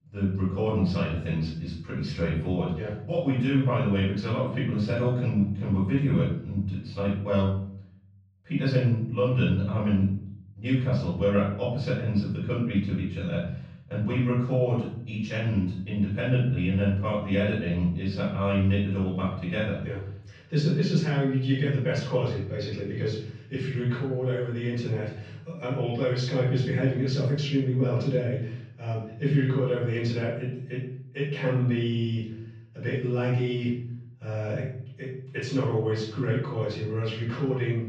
the recording side of things is pretty straightforward. Yeah. What we do, by the way, because a lot of people have said, "Oh, can can we video it?" and it's like, well, Peter's in London. I'm in. Newcastle, we're at opposite ends of the country to each other, and we record each end independently, and then part of the editing is that I knit it all back together. Yeah, this is this is how you get the best quality, basically, because if you record over the internet, and although Skype is behaving itself extremely well today, um, if you record over the internet, it it, it can be a bit laggy. Uh, it, it, it's not always great quality, whereas recording